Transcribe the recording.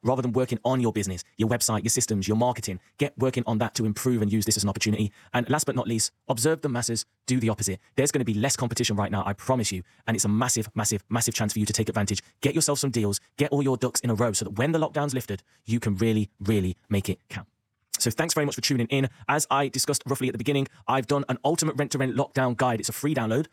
rather than working on your business, your website, your systems, your marketing. Get working on that to improve and use this as an opportunity. And last but not least, observe the masses. Do the opposite. There's going to be less competition right now, I promise you. And it's a massive, massive, massive chance for you to take advantage. Get yourself some deals. Get all your ducks in a row so that when the lockdown's lifted, you can really, really make it count. So, thanks very much for tuning in. As I discussed roughly at the beginning, I've done an ultimate rent to rent lockdown guide. It's a free download.